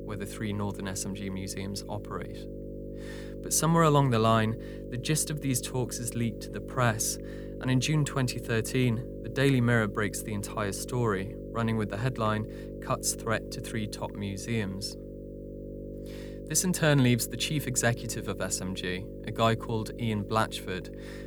where the three northern SMG museums operate. But somewhere along the line, the gist of these talks is leaked to the press and in june 2013 the daily mirror breaks the entire story running with the headline cuts threat to three top museums this in turn leaves the chief executive of smg a guy called ian blatchford